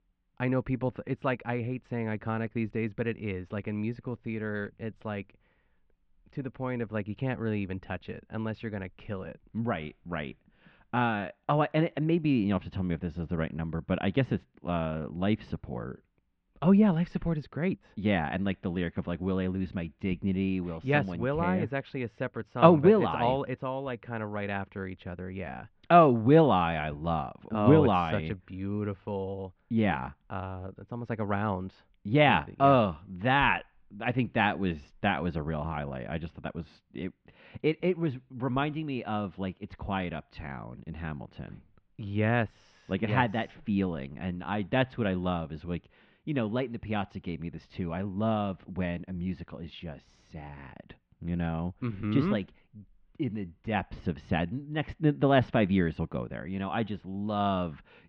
I know people, th- it's like, I hate saying iconic these days, but it is. Like in musical theater, it's like to the point of like, you can't really even touch it unless you're going to kill it. Right, right. Uh, oh, and, it, and maybe you'll have to tell me if this is the right number, but I guess it's uh, life support. Oh yeah, life support is great. Yeah, and like the lyric of like, "Will I lose my dignity?" Will yes, someone "Will care? I?" Is actually a separate song. Oh, "Will it's I?" All it's all like kind of right after each other. Yeah. Oh, "Will I?" I love. Oh, will it's I? such a beautiful. Yeah. Uh, it's almost like a round. Yeah. yeah. Oh, that I think that was that was a real highlight. I just thought that was it. It it was reminding me of like it's quiet uptown in Hamilton. Yes. Like it yes. had that feeling, and I that's what I love is like. You know, Light in the Piazza gave me this too. I love when a musical is just sad, you know? Mm-hmm. Just like in the depths of sad. Next, the last five years will go there, you know? I just love,